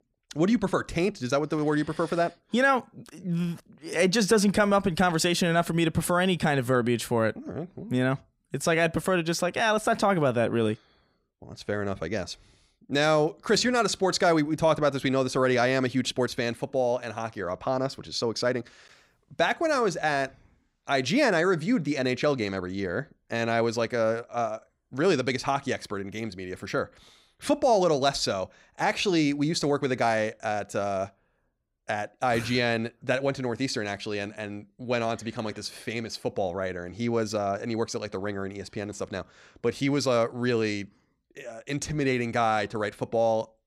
what do you prefer? Taint is that what the word you prefer for that? You know, it just doesn't come up in conversation enough for me to prefer any kind of verbiage for it. All right, all right. You know, it's like I'd prefer to just like, yeah, let's not talk about that really. Well, that's fair enough, I guess. Now, Chris, you're not a sports guy. We, we talked about this. We know this already. I am a huge sports fan. Football and hockey are upon us, which is so exciting. Back when I was at IGN, I reviewed the NHL game every year, and I was like a, a really the biggest hockey expert in games media for sure football a little less so actually we used to work with a guy at, uh, at ign that went to northeastern actually and, and went on to become like this famous football writer and he was uh, and he works at like the ringer and espn and stuff now but he was a really intimidating guy to write football